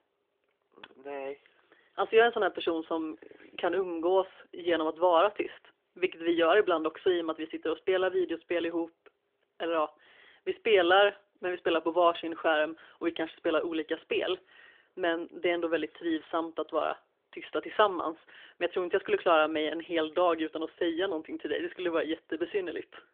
Nej. Alltså, jag är en sån här person som kan umgås genom att vara tyst. Vilket vi gör ibland också i och med att vi sitter och spelar videospel ihop eller ja, vi spelar, men vi spelar på varsin skärm och vi kanske spelar olika spel. Men det är ändå väldigt trivsamt att vara tysta tillsammans. Men jag tror inte jag skulle klara mig en hel dag utan att säga någonting till dig. Det skulle vara jättebesynnerligt.